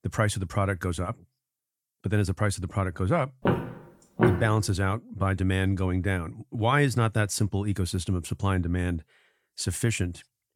The price of the product goes up. But then, as the price of the product goes up, it balances out by demand going down. Why is not that simple ecosystem of supply and demand sufficient